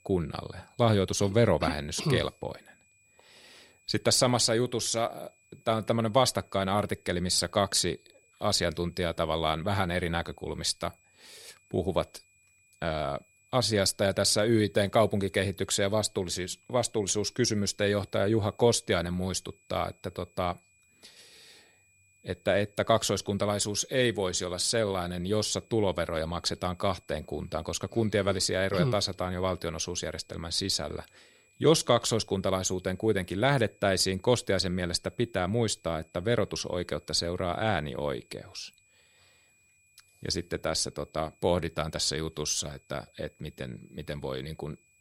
kunnalle. Lahjoitus on verovähennyskelpoinen. Sitten tässä samassa jutussa, tämä on tämmöinen vastakkainen artikkeli, missä kaksi asiantuntijaa tavallaan vähän eri näkökulmista puhuvat asiasta ja tässä YIT kaupunkikehityksen ja vastuullisuus, vastuullisuuskysymysten johtaja Juha Kostiainen muistuttaa, että, tota, että, että, kaksoiskuntalaisuus ei voisi olla sellainen, jossa tuloveroja maksetaan kahteen kuntaan, koska kuntien välisiä eroja tasataan jo valtionosuusjärjestelmän sisällä. Jos kaksoiskuntalaisuuteen kuitenkin lähdettäisiin, Kostiaisen mielestä pitää muistaa, että verotusoikeutta seuraa äänioikeus. Ja sitten tässä tota, pohditaan tässä jutussa, että, että miten, miten voi niin kun,